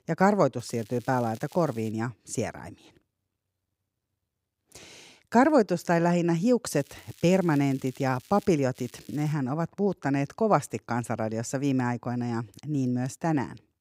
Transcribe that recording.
ja karvoitus siirtyy päälaelta korviin ja sieraimiin. Karvoitus tai lähinnä hiukset, permanentit ja papiliotit, nehän ovat puuttaneet kovasti kansanradiossa viime aikoina ja niin myös tänään.